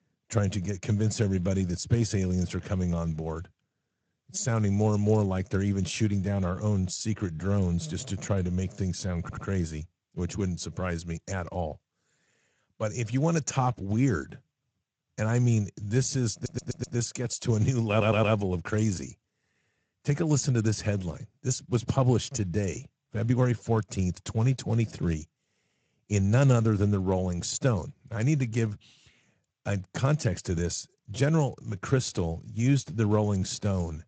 Trying to get convince everybody that space aliens are coming on board, it's sounding more and more like they're even shooting down our own secret drones just to try to make things sound crazy, which wouldn't surprise me at all. But if you want to top weird, and I mean this is this gets to a new level of crazy, take a listen to this headline. This was published today, February fourteenth, twenty twenty-three, in none other than the Rolling Stone. I need to give a context to this. General McChrystal used the Rolling Stone